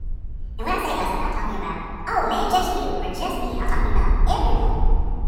And when I say us, I'm not talking about, oh man, just you or just me. I'm talking about everyone.